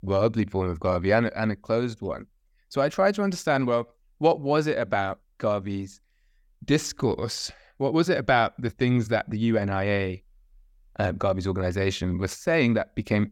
worldly form of Garvey and, and a closed one. So I tried to understand well, what was it about Garvey's discourse? What was it about the things that the UNIA? Uh, Garvey's organization was saying that became